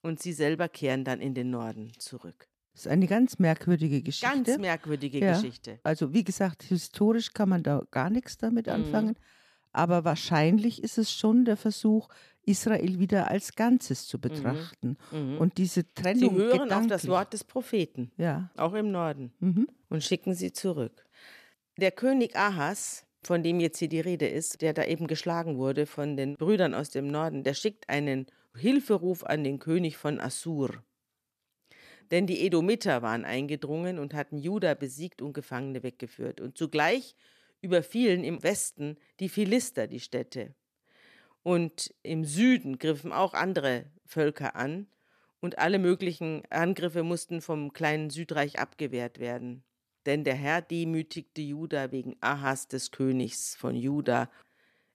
Und sie selber kehren dann in den Norden zurück. Das ist eine ganz merkwürdige Geschichte ganz merkwürdige ja. Geschichte also wie gesagt historisch kann man da gar nichts damit anfangen mhm. aber wahrscheinlich ist es schon der Versuch Israel wieder als Ganzes zu betrachten mhm. Mhm. und diese Trennung sie hören Gedanken. auf das Wort des Propheten ja auch im Norden mhm. und schicken sie zurück der König Ahas, von dem jetzt hier die Rede ist der da eben geschlagen wurde von den Brüdern aus dem Norden der schickt einen Hilferuf an den König von Assur denn die Edomiter waren eingedrungen und hatten Juda besiegt und Gefangene weggeführt. Und zugleich überfielen im Westen die Philister die Städte. Und im Süden griffen auch andere Völker an und alle möglichen Angriffe mussten vom kleinen Südreich abgewehrt werden. Denn der Herr demütigte Juda wegen Ahas des Königs von Juda,